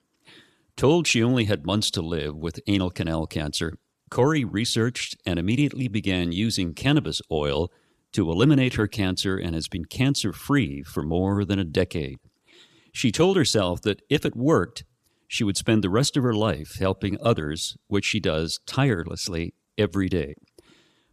Told she only had months to live with anal canal cancer, Corey researched and immediately began using cannabis oil to eliminate her cancer and has been cancer free for more than a decade. She told herself that if it worked, she would spend the rest of her life helping others, which she does tirelessly every day.